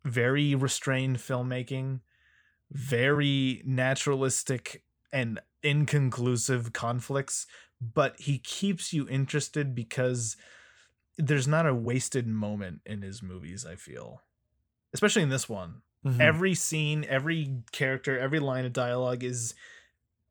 very restrained filmmaking, very naturalistic and inconclusive conflicts. But he keeps you interested because there's not a wasted moment in his movies, I feel. Especially in this one. Mm-hmm. Every scene, every character, every line of dialogue is.